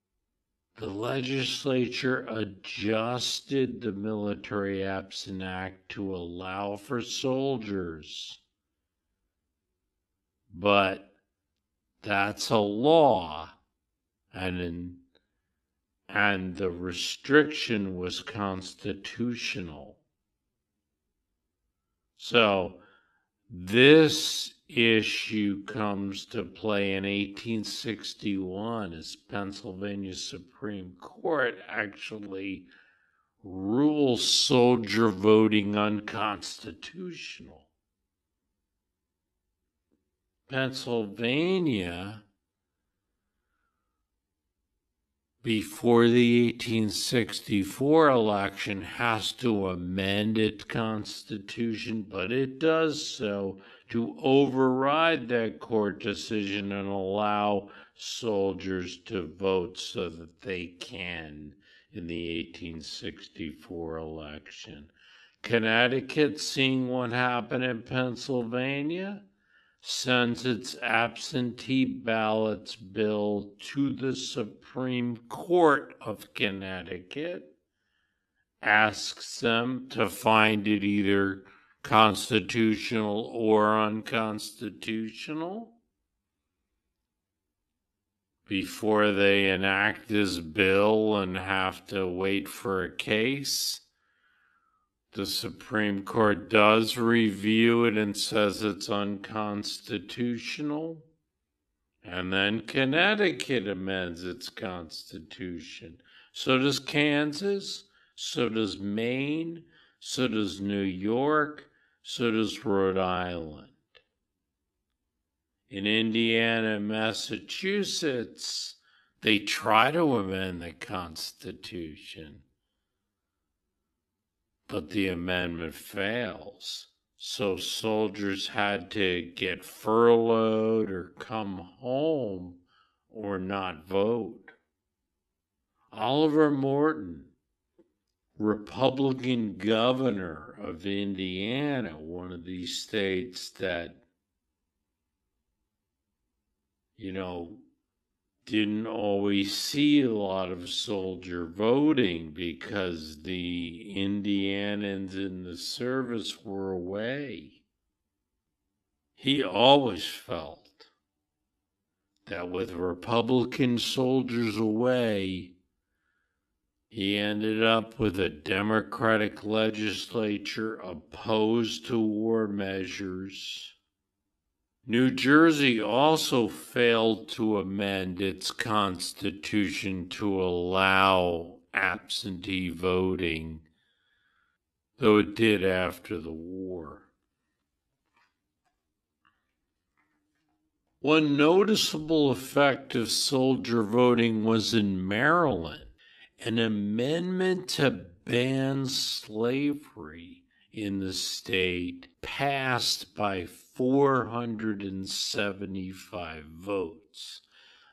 the legislature adjusted the military absentee act to allow for soldiers. but that's a law, and, in, and the restriction was constitutional. so this issue comes to play in 1861 as pennsylvania supreme court actually rules soldier voting unconstitutional. pennsylvania before the 1864 election has to amend its constitution but it does so to override that court decision and allow soldiers to vote so that they can in the 1864 election connecticut seeing what happened in pennsylvania sends its absentee ballots bill to the supreme court of connecticut asks them to find it either constitutional or unconstitutional before they enact this bill and have to wait for a case the supreme court does review it and says it's unconstitutional and then Connecticut amends its constitution, so does Kansas, so does Maine, so does New York, so does Rhode Island. In Indiana and Massachusetts, they try to amend the Constitution, but the amendment fails, so soldiers had to get furloughed or come home or not vote. Oliver Morton, Republican governor of Indiana, one of these states that, you know, didn't always see a lot of soldier voting because the Indianaans in the service were away. He always felt. That with Republican soldiers away, he ended up with a Democratic legislature opposed to war measures. New Jersey also failed to amend its constitution to allow absentee voting, though it did after the war. One noticeable effect of soldier voting was in Maryland. An amendment to ban slavery in the state passed by 475 votes.